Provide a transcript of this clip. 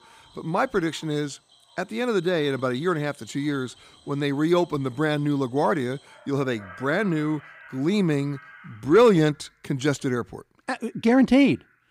But my prediction is at the end of the day, in about a year and a half to two years, when they reopen the brand new LaGuardia, you'll have a brand new, gleaming, brilliant, congested airport. Uh, guaranteed.